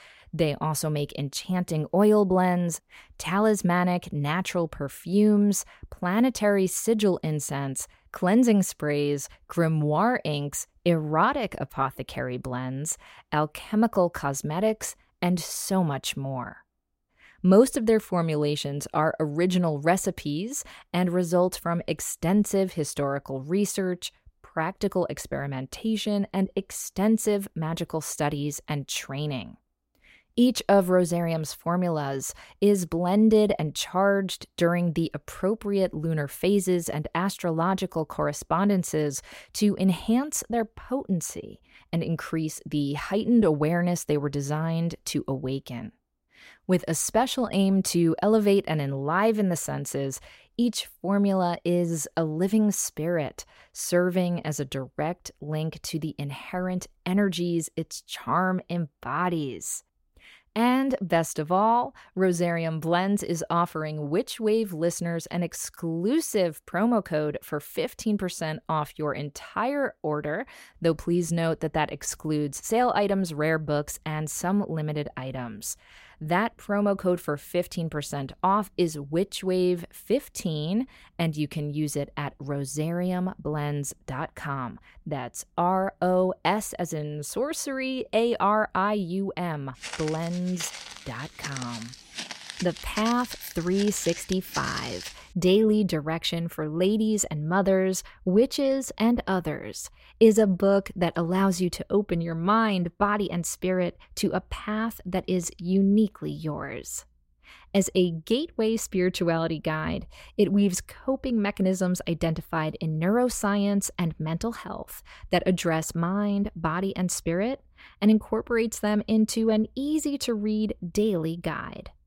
They also make enchanting oil blends, talismanic natural perfumes, planetary sigil incense, cleansing sprays, grimoire inks. Erotic apothecary blends, alchemical cosmetics, and so much more. Most of their formulations are original recipes and result from extensive historical research, practical experimentation, and extensive magical studies and training. Each of Rosarium's formulas is blended and charged during the appropriate lunar phases and astrological correspondences to enhance their potency and increase the heightened awareness they were designed to awaken. With a special aim to elevate and enliven the senses, each formula is a living spirit, serving as a direct link to the inherent energies its charm embodies. And best of all, Rosarium Blends is offering Witchwave listeners an exclusive promo code for 15% off your entire order. Though please note that that excludes sale items, rare books, and some limited items. That promo code for 15% off is Witchwave15, and you can use it at rosariumblends.com. That's R O S as in sorcery, A R I U M blends.com The Path 365 Daily Direction for Ladies and Mothers, Witches and Others is a book that allows you to open your mind, body and spirit to a path that is uniquely yours. As a gateway spirituality guide, it weaves coping mechanisms identified in neuroscience and mental health that address mind, body and spirit. And incorporates them into an easy to read daily guide.